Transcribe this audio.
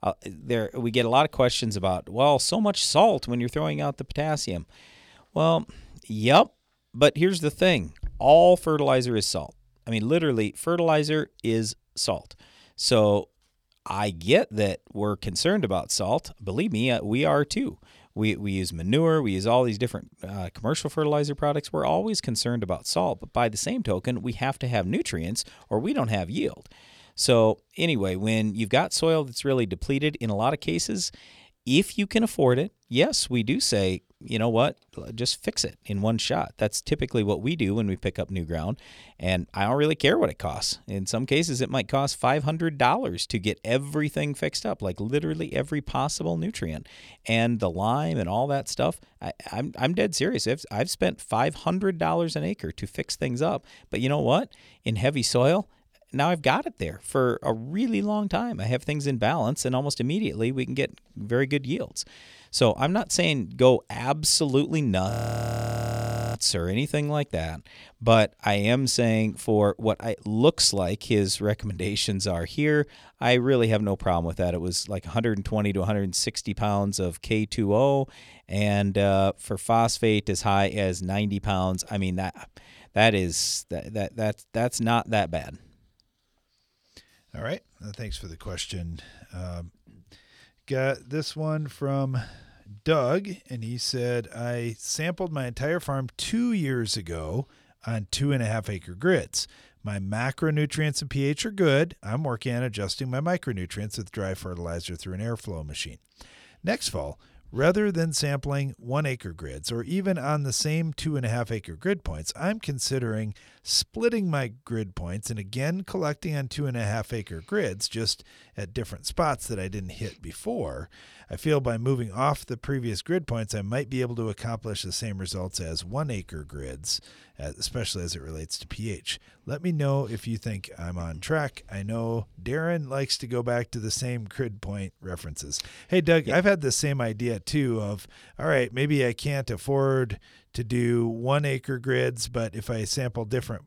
uh, there we get a lot of questions about well, so much salt when you're throwing out the potassium. Well, yep. But here's the thing: all fertilizer is salt. I mean, literally, fertilizer is salt. So I get that we're concerned about salt. Believe me, we are too. We, we use manure, we use all these different uh, commercial fertilizer products. We're always concerned about salt, but by the same token, we have to have nutrients or we don't have yield. So, anyway, when you've got soil that's really depleted in a lot of cases, if you can afford it, yes, we do say. You know what, just fix it in one shot. That's typically what we do when we pick up new ground. And I don't really care what it costs. In some cases, it might cost $500 to get everything fixed up, like literally every possible nutrient. And the lime and all that stuff, I, I'm, I'm dead serious. I've spent $500 an acre to fix things up. But you know what? In heavy soil, now I've got it there for a really long time. I have things in balance, and almost immediately we can get very good yields. So I'm not saying go absolutely nuts or anything like that, but I am saying for what it looks like his recommendations are here, I really have no problem with that. It was like 120 to 160 pounds of K2O, and uh, for phosphate as high as 90 pounds. I mean that that is that that that's that's not that bad. All right, thanks for the question. Uh, got this one from. Doug and he said, I sampled my entire farm two years ago on two and a half acre grids. My macronutrients and pH are good. I'm working on adjusting my micronutrients with dry fertilizer through an airflow machine. Next fall, Rather than sampling one acre grids or even on the same two and a half acre grid points, I'm considering splitting my grid points and again collecting on two and a half acre grids just at different spots that I didn't hit before. I feel by moving off the previous grid points, I might be able to accomplish the same results as one acre grids. Uh, especially as it relates to pH. Let me know if you think I'm on track. I know Darren likes to go back to the same grid point references. Hey, Doug, yeah. I've had the same idea too of, all right, maybe I can't afford to do one acre grids, but if I sample different